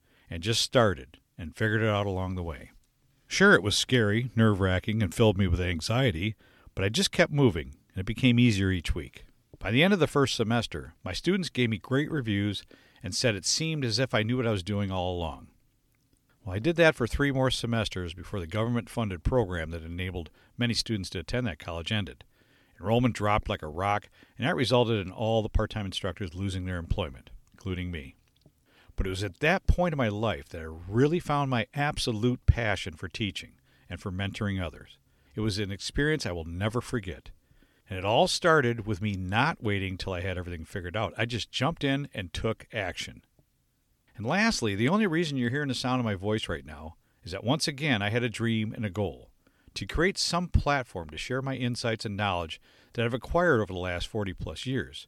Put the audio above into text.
and just started and figured it out along the way. Sure it was scary, nerve wracking, and filled me with anxiety, but I just kept moving, and it became easier each week. By the end of the first semester, my students gave me great reviews and said it seemed as if I knew what I was doing all along. Well I did that for three more semesters before the government funded program that enabled many students to attend that college ended. Enrollment dropped like a rock, and that resulted in all the part time instructors losing their employment, including me. But it was at that point in my life that I really found my absolute passion for teaching and for mentoring others. It was an experience I will never forget. And it all started with me not waiting till I had everything figured out. I just jumped in and took action. And lastly, the only reason you're hearing the sound of my voice right now is that once again, I had a dream and a goal. to create some platform to share my insights and knowledge that I've acquired over the last 40 plus years,